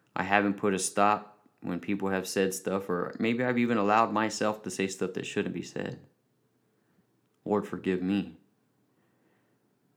I haven't put a stop when people have said stuff, or maybe I've even allowed myself to say stuff that shouldn't be said, Lord, forgive me.